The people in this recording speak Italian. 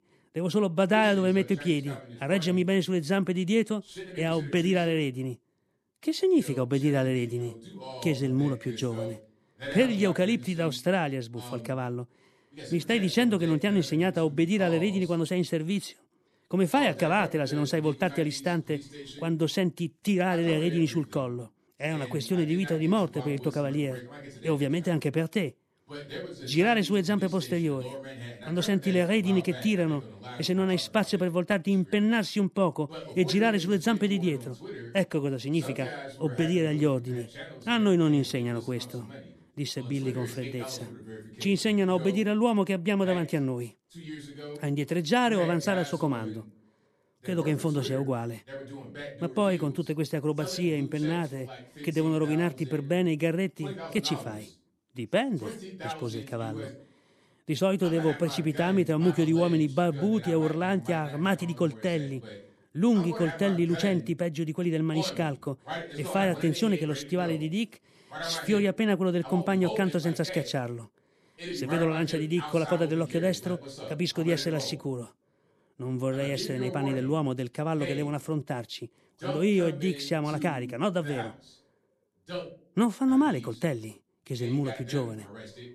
devo solo badare a dove metto i piedi, a reggermi bene sulle zampe di dietro e a obbedire alle redini». «Che significa obbedire alle redini?» chiese il mulo più giovane. «Per gli eucalipti d'Australia», sbuffò il cavallo. «Mi stai dicendo che non ti hanno insegnato a obbedire alle redini quando sei in servizio? Come fai a cavatela se non sai voltarti all'istante?» Quando senti tirare le redini sul collo. È una questione di vita o di morte per il tuo cavaliere. E ovviamente anche per te. Girare sulle zampe posteriori. Quando senti le redini che tirano. E se non hai spazio per voltarti, impennarsi un poco e girare sulle zampe di dietro. Ecco cosa significa obbedire agli ordini. A noi non insegnano questo, disse Billy con freddezza. Ci insegnano a obbedire all'uomo che abbiamo davanti a noi. A indietreggiare o avanzare al suo comando. Credo che in fondo sia uguale. Ma poi, con tutte queste acrobazie impennate, che devono rovinarti per bene i garretti, che ci fai? Dipende, rispose il cavallo. Di solito devo precipitarmi tra un mucchio di uomini barbuti e urlanti, armati di coltelli, lunghi coltelli lucenti peggio di quelli del maniscalco, e fare attenzione che lo stivale di Dick sfiori appena quello del compagno accanto senza schiacciarlo. Se vedo la lancia di Dick con la coda dell'occhio destro, capisco di essere al sicuro. Non vorrei essere nei panni dell'uomo o del cavallo che devono affrontarci. Quando io e Dick siamo alla carica, no davvero. Non fanno male i coltelli? chiese il mulo più giovane.